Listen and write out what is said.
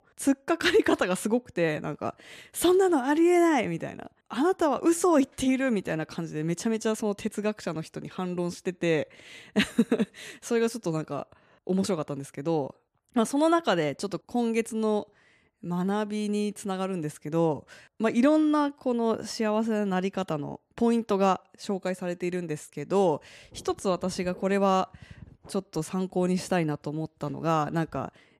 突っかかり方がすごくて、なんか、そんなのありえないみたいな。あなたは嘘を言っているみたいな感じで、めちゃめちゃその哲学者の人に反論してて、それがちょっとなんか面白かったんですけど、まあ、その中でちょっと今月の学びにつながるんですけど、まあ、いろんなこの幸せななり方のポイントが紹介されているんですけど、一つ私がこれはちょっと参考にしたいなと思ったのが、なんか、